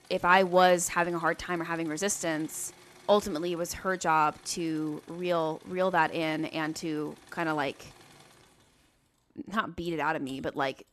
if I was having a hard time or having resistance, Ultimately, it was her job to reel, reel that in and to kind of like not beat it out of me, but like